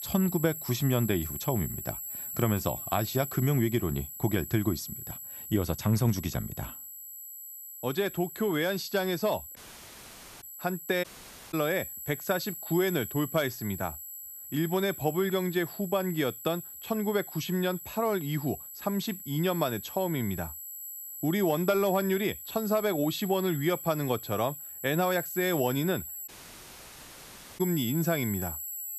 1990년대 이후 처음입니다. 그러면서 아시아 금융 위기론이 고개를 들고 있습니다. 이어서 장성주 기자입니다. 어제 도쿄 외환시장에서 한때 1달러에 149엔을 돌파했습니다. 일본의 버블경제 후반기였던 1990년 8월 이후 32년 만에 처음입니다. 우리 원달러 환율이 1450원을 위협하는 것처럼 엔하우 약세의 원인은 기준금리 인상입니다.